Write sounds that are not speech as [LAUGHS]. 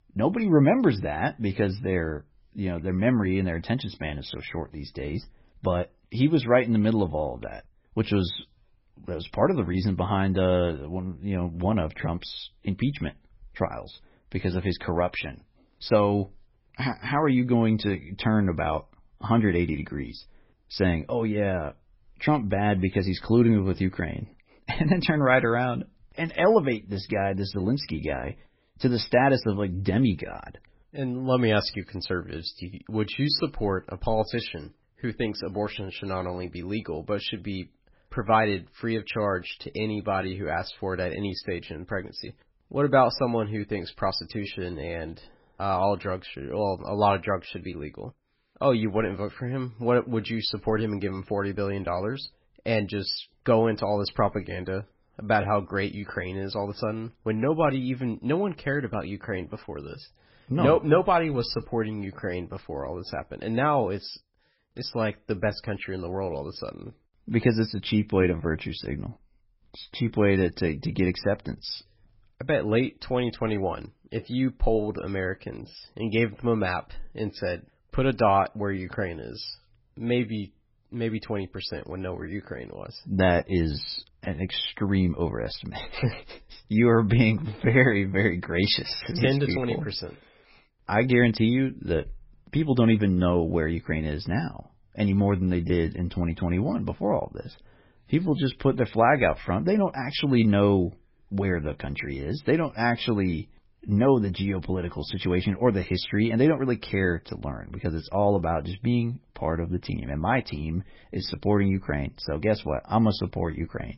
Nobody remembers that because their you know their memory and their attention span is so short these days. But he was right in the middle of all of that which was that was part of the reason behind uh, one you know one of Trump's impeachment trials because of his corruption so how are you going to turn about 180 degrees saying oh yeah Trump bad because he's colluding with Ukraine and then turn right around and elevate this guy this zelensky guy to the status of like demigod and let me ask you conservatives do you, would you support a politician who thinks abortion should not only be legal but should be provided free of charge to anybody who asks for it at any stage in pregnancy what about someone who thinks prostitution and uh, all drugs should well a lot of drugs should be legal oh you wouldn't vote for him what would you support him and give him 40 billion dollars and just go into all this propaganda about how great ukraine is all of a sudden when nobody even no one cared about ukraine before this no, no nobody was supporting ukraine before all this happened and now it's it's like the best country in the world all of a sudden. Because it's a cheap way to virtue signal. It's a cheap way to to, to get acceptance. I bet late twenty twenty one, if you polled Americans and gave them a map and said, put a dot where Ukraine is, maybe maybe twenty percent would know where Ukraine was. That is an extreme overestimate. [LAUGHS] you are being very, very gracious to these ten to twenty percent. I guarantee you that people don't even know where ukraine is now, any more than they did in 2021, before all of this. people just put their flag out front. they don't actually know where the country is. they don't actually know the geopolitical situation or the history, and they don't really care to learn, because it's all about just being part of the team. and my team is supporting ukraine. so guess what? i'm going to support